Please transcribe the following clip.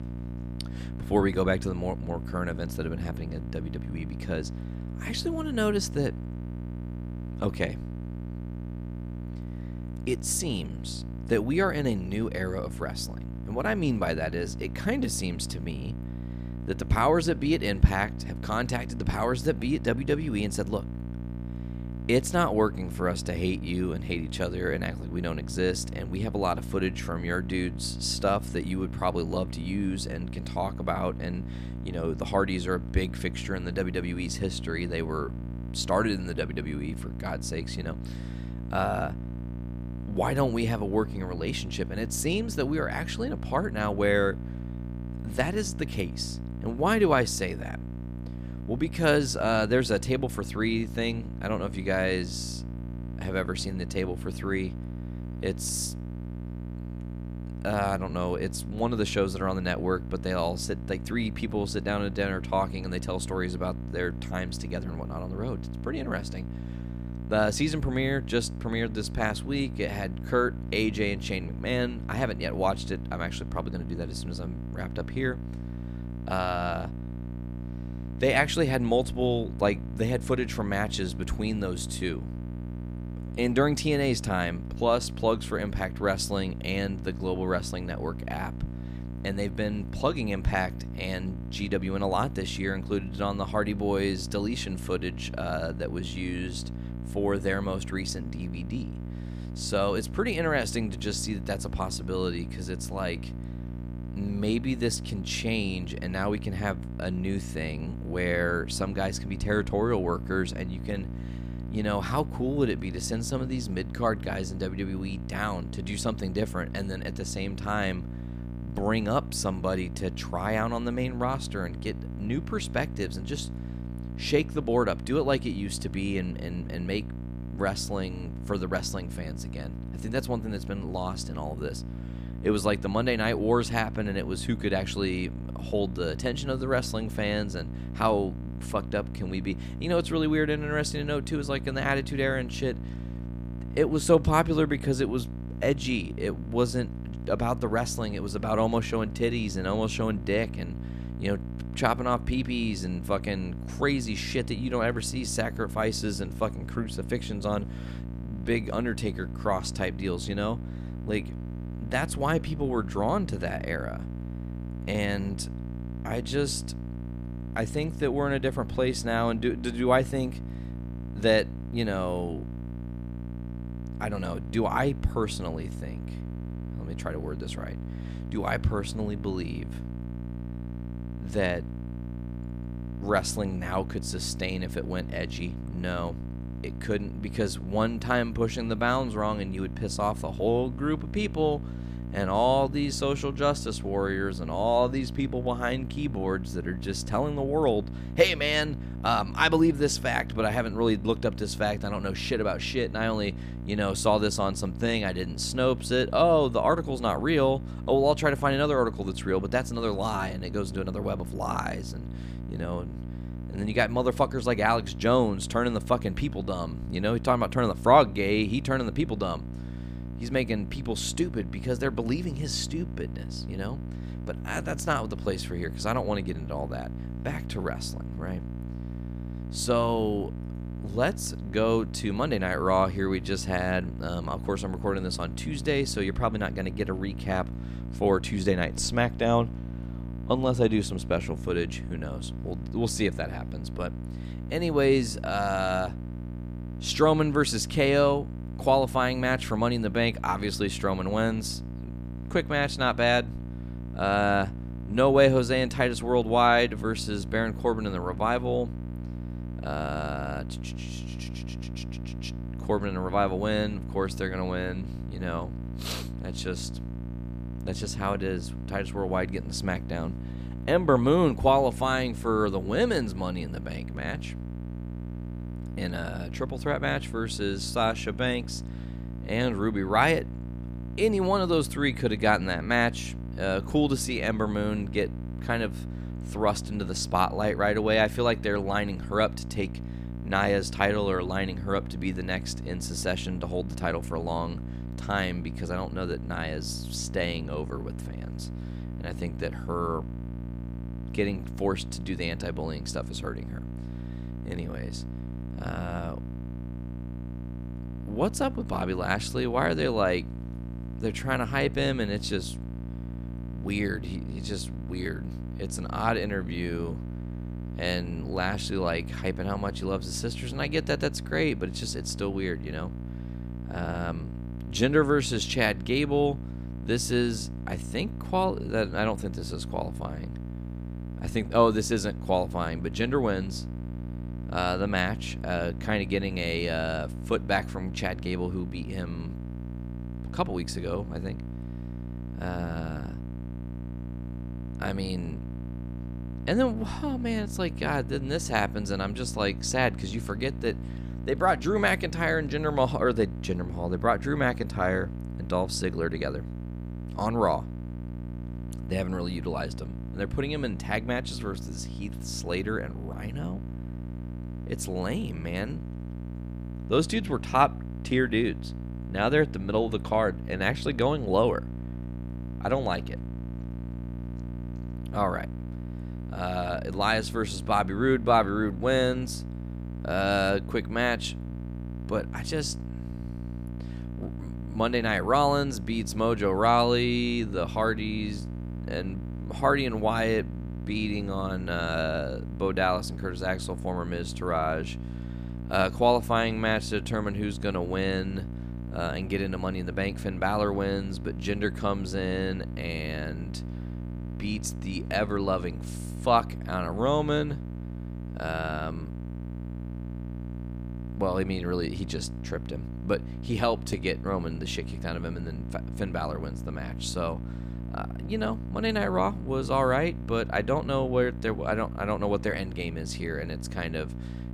before we go back to the more, more current events that have been happening at wwe because i actually want to notice that okay it seems that we are in a new era of wrestling and what i mean by that is it kind of seems to me that the powers that be at impact have contacted the powers that be at wwe and said, look, it's not working for us to hate you and hate each other and act like we don't exist, and we have a lot of footage from your dudes, stuff that you would probably love to use and can talk about, and you know, the hardies are a big fixture in the wwe's history. they were started in the wwe for god's sakes, you know. Uh, why don't we have a working relationship? and it seems that we are actually in a part now where that is the case and why do i say that well because uh, there's a table for three thing i don't know if you guys have ever seen the table for three it's uh, i don't know it's one of the shows that are on the network but they all sit like three people sit down at a dinner talking and they tell stories about their times together and whatnot on the road it's pretty interesting the season premiere just premiered this past week it had kurt aj and shane mcmahon i haven't yet watched it i'm actually probably going to do that as soon as i'm wrapped up here uh they actually had multiple like they had footage from matches between those two and during tna's time plus plugs for impact wrestling and the global wrestling network app and they've been plugging impact and gwn a lot this year included on the hardy boys deletion footage uh, that was used for their most recent dvd so it's pretty interesting to just see that that's a possibility because it's like maybe this can change and now we can have a new thing where some guys can be territorial workers and you can you know how cool would it be to send some of these mid-card guys in WWE down to do something different and then at the same time bring up somebody to try out on the main roster and get new perspectives and just shake the board up do it like it used to be and and and make wrestling for the wrestling fans again i think that's one thing that's been lost in all of this it was like the monday night wars happened and it was who could actually hold the attention of the wrestling fans and how fucked up can we be you know it's really weird and interesting to note too is like in the attitude era and shit it was so popular because it was edgy it wasn't about the wrestling it was about almost showing titties and almost showing dick and you know chopping off peepees and fucking crazy shit that you don't ever see sacrifices and fucking crucifixions on big undertaker cross type deals you know like that's why people were drawn to that era and i just i think that we're in a different place now and do do i think that, you know, i don't know, do i personally think let me try to word this right. do i personally believe that wrestling now could sustain if it went edgy? no it couldn't because one time pushing the bounds wrong and you would piss off the whole group of people and all these social justice warriors and all these people behind keyboards that are just telling the world hey man um, i believe this fact but i haven't really looked up this fact i don't know shit about shit and i only you know saw this on something i didn't snopes it oh the article's not real oh well i'll try to find another article that's real but that's another lie and it goes into another web of lies and you know and, and then you got motherfuckers like alex jones turning the fucking people dumb you know he talking about turning the frog gay he turning the people dumb he's making people stupid because they're believing his stupidness you know but I, that's not what the place for here because i don't want to get into all that back to wrestling right so let's go to monday night raw here we just had um, of course i'm recording this on tuesday so you're probably not going to get a recap for tuesday night smackdown Unless I do some special footage, who knows? We'll we'll see if that happens. But, anyways, uh, Strowman versus Ko qualifying match for Money in the Bank. Obviously, Strowman wins. Quick match, not bad. Uh, no way, Jose and Titus Worldwide versus Baron Corbin in the Revival. Corbin and the Revival win. Of course, they're gonna win. You know, that's just that's just how it is. titus worldwide getting the smackdown. ember moon qualifying for the women's money in the bank match. in a triple threat match versus sasha banks and ruby riot. any one of those three could have gotten that match. Uh, cool to see ember moon get kind of thrust into the spotlight right away. i feel like they're lining her up to take naya's title or lining her up to be the next in succession to hold the title for a long time because i don't know that naya's staying over with fans and i think that her getting forced to do the anti-bullying stuff is hurting her anyways uh what's up with bobby lashley why are they like they're trying to hype him and it's just weird he, he's just weird it's an odd interview and lashley like hyping how much he loves his sisters and i get that that's great but it's just it's still weird you know um Gender versus Chad Gable. This is, I think, qual. I don't think this is qualifying. I think, oh, this isn't qualifying. But Gender wins uh, the match. Uh, kind of getting a uh, foot back from Chad Gable, who beat him a couple weeks ago, I think. Uh, I mean, and then oh man, it's like God. Then this happens, and I'm just like sad because you forget that. They brought Drew McIntyre and Jinder Mahal, or they, Jinder Mahal. They brought Drew McIntyre and Dolph Ziggler together on Raw. They haven't really utilized them. And they're putting them in tag matches versus Heath, Slater, and Rhino? It's lame, man. Those dudes were top tier dudes. Now they're at the middle of the card and actually going lower. I don't like it. All right. Uh, Elias versus Bobby Roode. Bobby Roode wins. A uh, quick match, but I just. R- Monday night, Rollins beats Mojo Raleigh, the Hardys, and Hardy and Wyatt beating on uh, Bo Dallas and Curtis Axel, former Ms. Taraj. Uh, qualifying match to determine who's going to win uh, and get into Money in the Bank. Finn Balor wins, but Jinder comes in and beats the ever loving fuck out of Roman. Um. Well, I mean, really, he just tripped him, but he helped to get Roman the shit kicked out of him, and then F- Finn Balor wins the match. So, uh, you know, Monday Night Raw was all right, but I don't know where they I don't. I don't know what their end game is here, and it's kind of